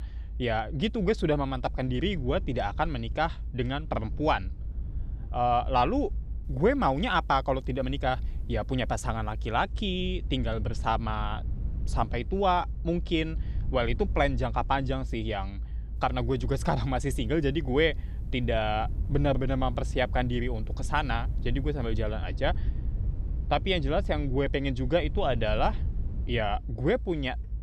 ya gitu gue sudah memantapkan diri gue tidak akan menikah dengan perempuan uh, lalu gue maunya apa kalau tidak menikah? ya punya pasangan laki-laki tinggal bersama sampai tua mungkin well itu plan jangka panjang sih yang karena gue juga sekarang masih single, jadi gue tidak benar-benar mempersiapkan diri untuk ke sana, jadi gue sambil jalan aja. Tapi yang jelas yang gue pengen juga itu adalah ya, gue punya